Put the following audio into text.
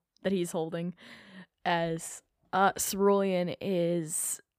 that he's holding as uh, Cerulean is